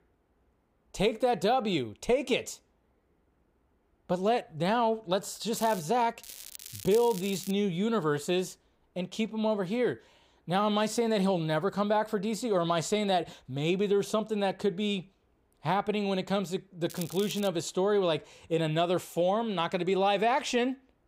Take that W. Take it. But let now let's just have Zach build these new universes and keep them over here. Now, am I saying that he'll never come back for DC, or am I saying that maybe there's something that could be happening when it comes to the conclusion of his story, where, like in another form? Not going to be live action.